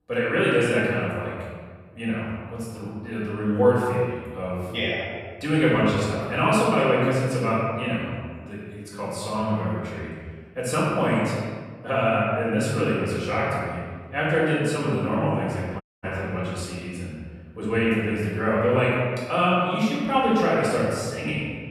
but it really does that kind of like you know what's the you know, the reward feeling of yeah doing a bunch of stuff and also by I, the way because it's about you know the, it's called song of every tree at some point uh, and this really was a shock to me after i did some of the normal things like planted a bunch of seeds and was waiting for things to grow they're like um, you should probably try to start singing